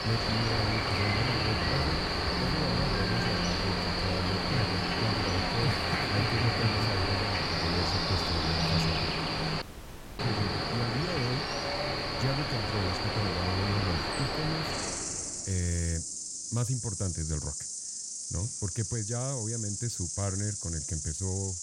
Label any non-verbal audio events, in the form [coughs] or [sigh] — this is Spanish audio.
metido ahí. O sea, unas vaina bueno, Pero eso, eso lo vamos a traer más adelante porque hay que darle rejue... No, mentira. [coughs] hay, que, hay que meternos ahí en, en esa cuestión de Fazer Pussycat. Pero influyente. Y al día de hoy, Jerry Cantrell es catalogado uno de los iconos eh, más importantes del rock. ¿No? Porque pues ya, obviamente, su partner con el que empezó